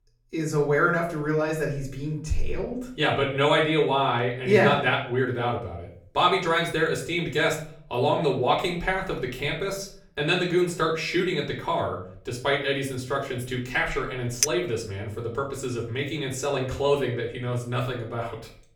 is aware enough to realize that he's being tailed yeah but no idea why and yeah. he's not that weirded out about it bobby drives their esteemed guest along the walking path of the campus. And then the goons start shooting at the car, despite Eddie's instructions to capture and enslave this man for the purposes of making and selling clothing that he knows nothing about.